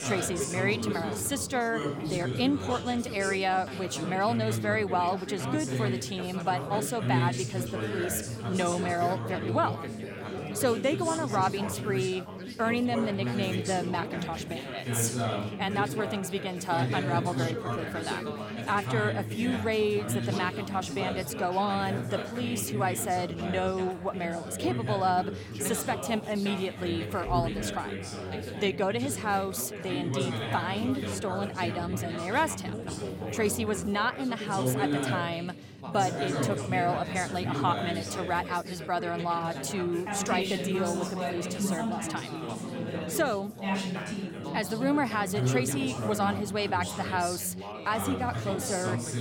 Tracy is married to Meryl's sister. They are in Portland area, which Meryl knows very well, which is good for the team, but also bad because the police know Meryl very well. So they go on a robbing spree, earning them the nickname the Macintosh Bandits. And that's where things begin to unravel very quickly for them. After a few raids that the Macintosh bandits go on, the police, who I said know what Merrill is capable of, suspect him immediately for all of this crime. They go to his house, they indeed find stolen items, and they arrest him. Tracy was not in the house at the time, but it took Merrill apparently a hot minute to rat out his brother in law to strike a deal with the police to serve less time. So, as the rumor has it tracy was on his way back to the house as he got closer